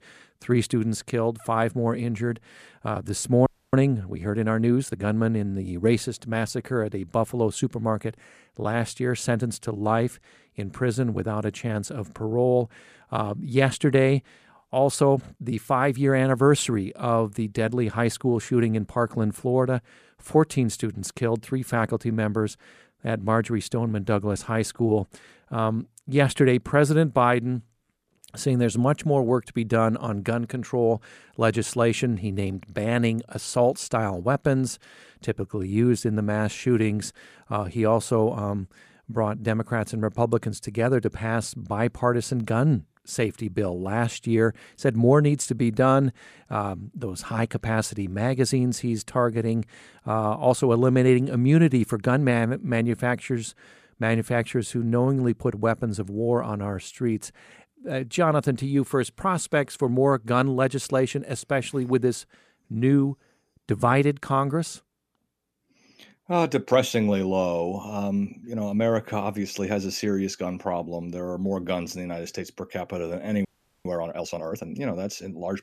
Three students killed, five more injured. Uh, this morning, we heard in our news the gunman in the racist massacre at a Buffalo supermarket last year sentenced to life in prison without a chance of parole. Uh, yesterday, also, the five-year anniversary of the deadly high school shooting in parkland, florida. 14 students killed three faculty members at marjorie stoneman douglas high school. Um, yesterday, president biden, saying there's much more work to be done on gun control legislation, he named banning assault style weapons, typically used in the mass shootings. Uh, he also um, brought democrats and republicans together to pass bipartisan gun safety bill last year said more needs to be done um, those high capacity magazines he's targeting uh, also eliminating immunity for gun man- manufacturers manufacturers who knowingly put weapons of war on our streets uh, jonathan to you for his prospects for more gun legislation especially with this new divided congress uh, depressingly low. Um, you know, America obviously has a serious gun problem. There are more guns in the United States per capita than anywhere on, else on earth. And, you know, that's in